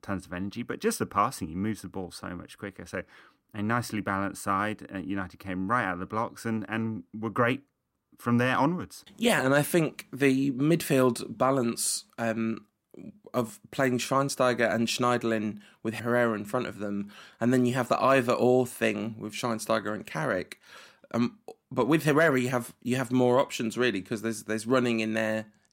tons of energy, but just the passing, he moves the ball so much quicker. So, a nicely balanced side. United came right out of the blocks and, and were great from there onwards. Yeah, and I think the midfield balance. Um of playing Schweinsteiger and Schneiderlin with Herrera in front of them and then you have the either or thing with Scheinsteiger and Carrick um, but with Herrera you have you have more options really because there's there's running in there